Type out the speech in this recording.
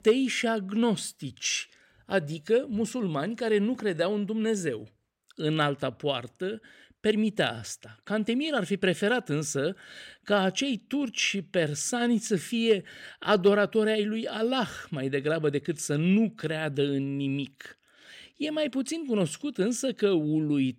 și agnostici, Adică musulmani care nu credeau în Dumnezeu. În alta poartă permitea asta. Cantemir ar fi preferat însă ca acei turci și persani să fie adoratori ai lui Allah mai degrabă decât să nu creadă în nimic. E mai puțin cunoscut însă că